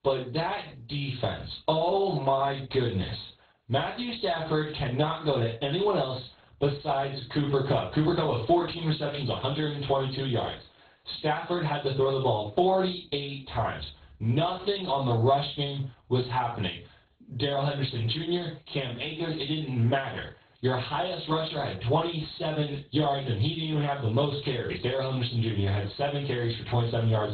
but that defense, oh my goodness, Matthew Stafford cannot go to anyone else besides Cooper Cup. Cooper Cup with 14 receptions, 122 yards. Stafford had to throw the ball 48 times. Nothing on the rush game was happening. Daryl Henderson Jr., Cam Akers, it didn't matter. Your highest rusher had 27 yards and he didn't even have the most carries. Daryl Henderson Jr. had seven carries for 27